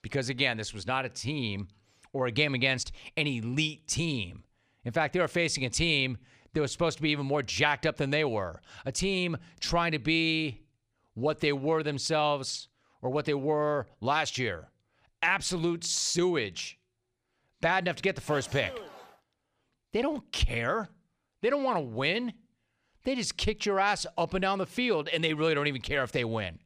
because, again, this was not a team or a game against an elite team. In fact, they were facing a team that was supposed to be even more jacked up than they were. A team trying to be what they were themselves or what they were last year. Absolute sewage. Bad enough to get the first pick. They don't care. They don't want to win. They just kicked your ass up and down the field, and they really don't even care if they win.